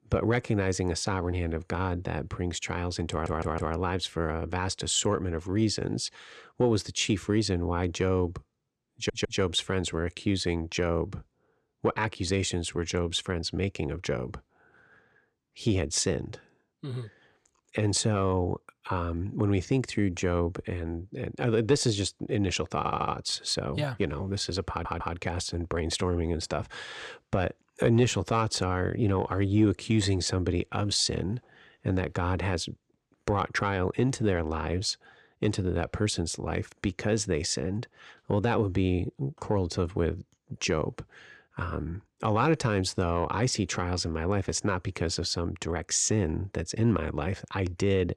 but recognizing a sovereign hand of god that brings trials into our lives for a vast assortment of reasons what was the chief reason why job job's friends were accusing job what accusations were job's friends making of job he had sinned mm-hmm. and so um, when we think through job and, and uh, this is just initial thoughts so yeah. you know this is a podcast and brainstorming and stuff but Initial thoughts are, you know, are you accusing somebody of sin and that God has brought trial into their lives, into that person's life because they sinned? Well, that would be correlative with Job. Um, a lot of times, though, I see trials in my life. It's not because of some direct sin that's in my life. I did